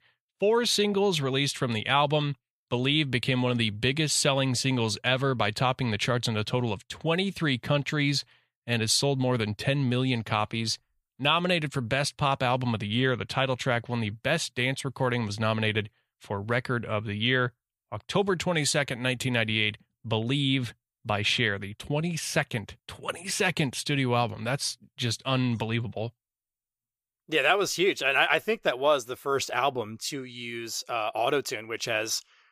four singles released from the album believe became one of the biggest selling singles ever by topping the charts in a total of 23 countries and has sold more than 10 million copies nominated for best pop album of the year the title track won the best dance recording was nominated for record of the year october 22 1998 believe by cher the 22nd 22nd studio album that's just unbelievable yeah that was huge and i, I think that was the first album to use uh, autotune which has